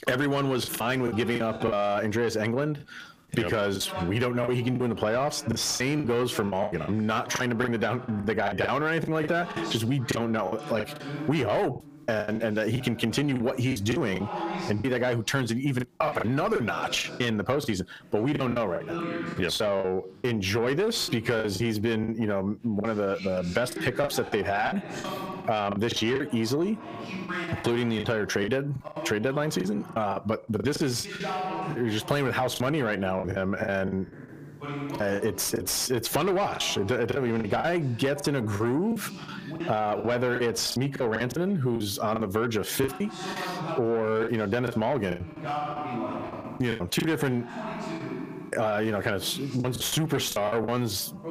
everyone was fine with giving up uh, andreas england because yep. we don't know what he can do in the playoffs. The same goes for Mulligan. I'm not trying to bring the down the guy down or anything like that. Just we don't know. Like we hope and and that he can continue what he's doing and be that guy who turns it even up another notch in the postseason, but we don't know right now. Yep. So enjoy this because he's been, you know, one of the, the best pickups that they've had um this year easily, including the entire trade dead trade deadline season. Uh, but but this is you're just playing with house money right now with him and it's it's it's fun to watch it, it, when a guy gets in a groove uh, whether it's miko Rantanen, who's on the verge of 50 or you know Dennis Mulligan, you know two different uh you know kind of one's a superstar one's